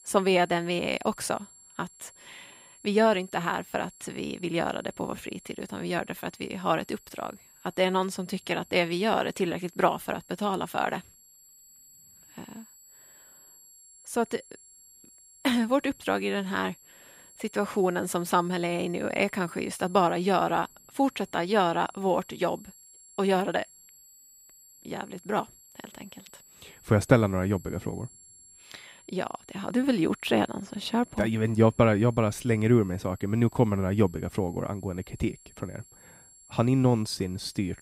vi är den vi är också. Att vi gör inte det här för att vi vill göra det på vår fritid, utan vi gör det för att vi har ett uppdrag. Att det är någon som tycker att det vi gör är tillräckligt bra för att betala för det. Så att det, vårt uppdrag i den här situationen som samhälle är i nu är kanske just att bara göra, fortsätta göra vårt jobb och göra det jävligt bra, helt enkelt. Får jag ställa några jobbiga frågor? Ja, det har du väl gjort redan, så kör på. Jag bara, jag bara slänger ur mig saker, men nu kommer några jobbiga frågor angående kritik från er. Har ni någonsin